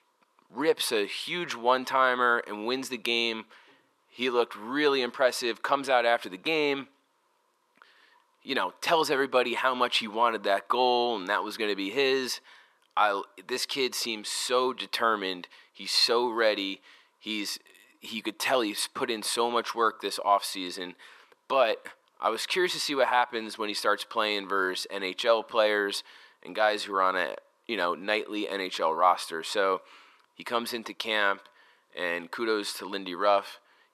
rips a huge one-timer and wins the game. He looked really impressive. Comes out after the game, you know, tells everybody how much he wanted that goal and that was going to be his. I this kid seems so determined. He's so ready. He's he could tell he's put in so much work this off-season. But I was curious to see what happens when he starts playing versus NHL players and guys who are on a, you know, nightly NHL roster. So he comes into camp and kudos to Lindy Ruff.